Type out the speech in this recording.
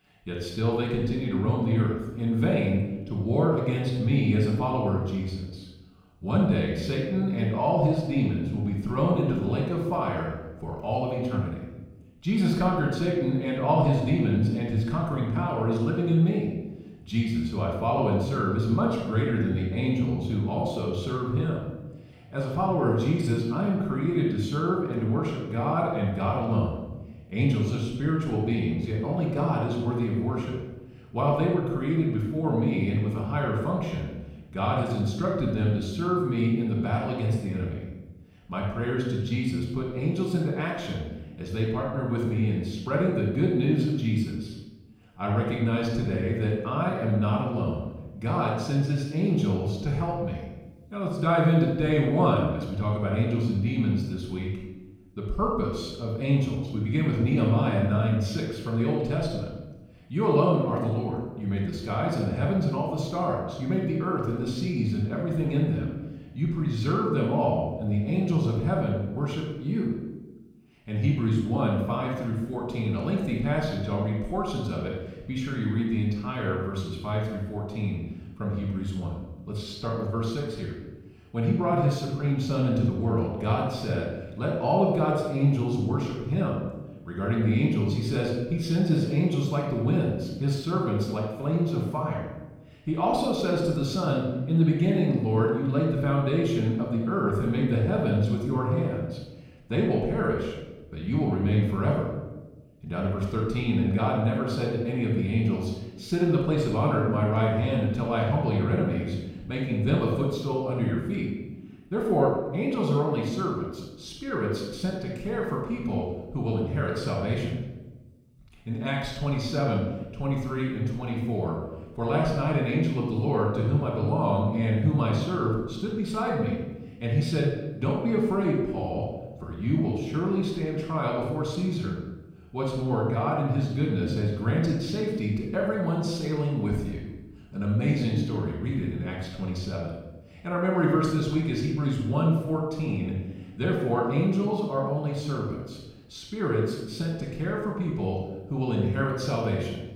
yet still they continue to roam the earth, in vain, to war against me as a follower of Jesus. One day Satan and all his demons will be thrown into the lake of fire for all of eternity. Jesus conquered Satan and all his demons, and his conquering power is living in me. Jesus, who I follow and serve, is much greater than the angels who also serve him. As a follower of Jesus, I am created to serve and to worship God and God alone. Angels are spiritual beings, yet only God is worthy of worship. While they were created before me and with a higher function, God has instructed them to serve me in the battle against the enemy. My prayers to Jesus put angels into action as they partner with me in spreading the good news of Jesus. I recognize today that I am not alone. God sends his angels to help me now let's dive into day one as we talk about angels and demons this week the purpose of angels we begin with nehemiah 9 6 from the old testament you alone are the lord you made the skies and the heavens and all the stars you made the earth and the seas and everything in them you preserve them all and the angels of heaven worship you and hebrews 1 5 through 14 a lengthy passage i'll read portions of it be sure you read the entire verses 5 through 14 from hebrews 1 Let's start with verse 6 here. When he brought his supreme Son into the world, God said, Let all of God's angels worship him. Regarding the angels, he says, He sends his angels like the winds, his servants like flames of fire. He also says to the Son, In the beginning, Lord, you laid the foundation of the earth and made the heavens with your hands. They will perish, but you will remain forever. And down to verse 13, And God never said to any of the angels, Sit in the place of honour at my right hand until I humble your enemies, making them a footstool under your feet. Therefore, angels are only servants, spirits sent to care for people who will inherit salvation. In Acts 27, 23 and 24, For last night an angel of the Lord, to whom I belong and whom I serve, stood beside me, and he said, Don't be afraid, Paul, for you will surely stand trial before Caesar. What's more, God in his goodness has granted safety to everyone sailing with you. An amazing story, read it in Acts 27. And our memory verse this week is Hebrews 1:14, "Therefore, angels are only servants, spirits sent to care for people who will inherit salvation."